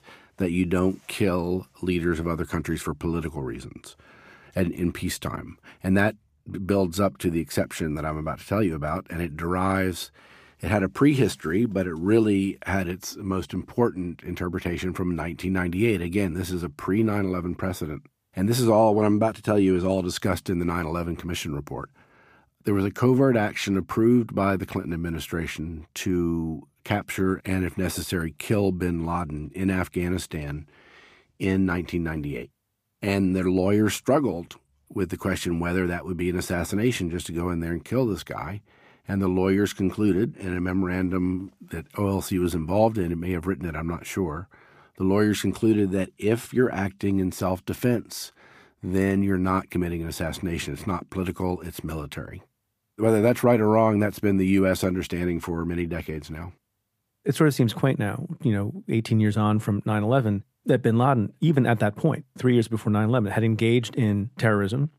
that you don't kill leaders of other countries for political reasons and, in peacetime. And that builds up to the exception that I'm about to tell you about and it derives it had a prehistory but it really had its most important interpretation from 1998. Again, this is a pre-9/11 precedent. And this is all what I'm about to tell you is all discussed in the 9/11 Commission Report. There was a covert action approved by the Clinton administration to capture and if necessary kill bin Laden in Afghanistan in 1998. And their lawyers struggled with the question whether that would be an assassination just to go in there and kill this guy, and the lawyers concluded in a memorandum that OLC was involved in it may have written it, I'm not sure. The lawyers concluded that if you're acting in self-defense, then you're not committing an assassination. It's not political, it's military whether that's right or wrong that's been the US understanding for many decades now it sort of seems quaint now you know 18 years on from 911 that bin laden even at that point 3 years before 911 had engaged in terrorism